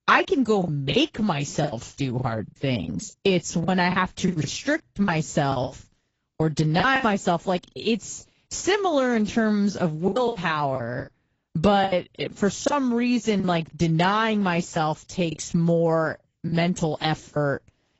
I can go make myself do hard things. It's when I have to restrict myself or deny myself. Like, it's. Similar in terms of willpower, but for some reason, like denying myself takes more mental effort